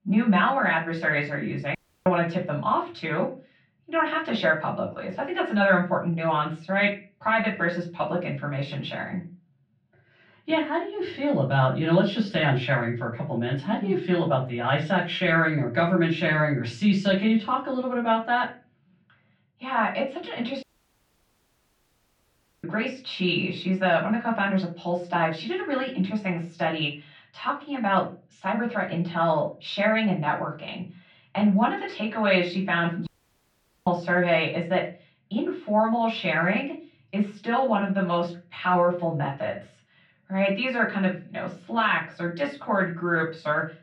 new malware adversaries are using don't want to tip them off to. You don't have to share publicly, so I think that's another important nuance, right? Private versus public information sharing. Yeah. How do you feel about you know let's just stay on sharing for a couple minutes? Mm-hmm. How do you feel about the ISAC sharing or government sharing or CISA? Can you talk a little bit about that? Yeah, it's such an interesting Grace Chi. She's a, one of the co-founders of Pulse Dive. She did a really interesting study talking about cyber threat intel sharing and networking and one of the takeaways she found from sort informal survey is that informal sharing is still one of the most powerful methods right these are kind of you know slacks or discord groups or